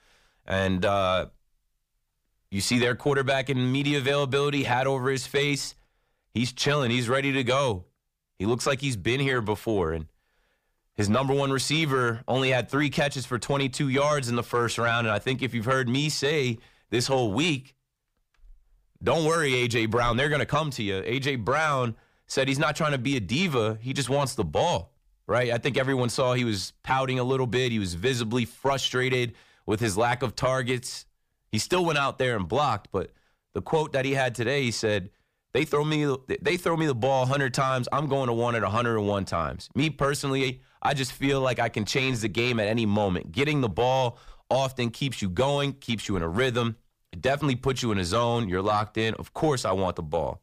And, uh, you see their quarterback in media availability, hat over his face. He's chilling. He's ready to go. He looks like he's been here before. And his number one receiver only had three catches for 22 yards in the first round. And I think if you've heard me say this whole week, don't worry, A.J. Brown. They're going to come to you. A.J. Brown said he's not trying to be a diva. He just wants the ball, right? I think everyone saw he was pouting a little bit. He was visibly frustrated with his lack of targets. He still went out there and blocked, but the quote that he had today he said, they throw me they throw me the ball 100 times, I'm going to want it 101 times. Me personally, I just feel like I can change the game at any moment. Getting the ball often keeps you going, keeps you in a rhythm. It definitely puts you in a zone, you're locked in. Of course I want the ball.